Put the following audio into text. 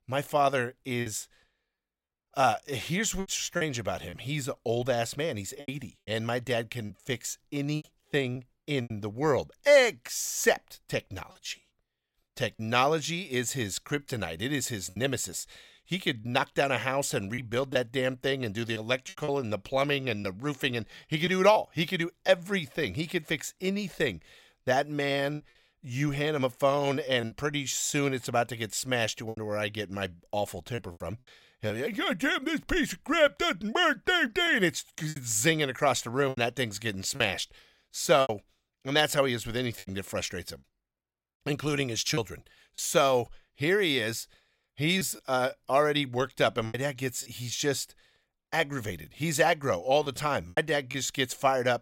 my father is. Uh, here's what's strange about him. He's an old ass man. He's 80 and my dad can fix anything in the world except technology. Technology is his kryptonite. It is his nemesis. He could knock down a house and rebuild that damn thing and do the electrical and the plumbing and the roofing and he could do it all. He could do everything. He could fix anything. That man, you hand him a phone and pretty soon it's about to get smashed. You wonder where I get my awful temper from. God damn! This piece of crap doesn't work, damn dang And it's it's zinging across the room, and that thing's getting smashed. So, and that's how he is with anything that frustrates him, including his children. So here he is; he's uh, already worked up, and my dad gets—he's just aggravated. He's aggro all the time. My dad just gets fired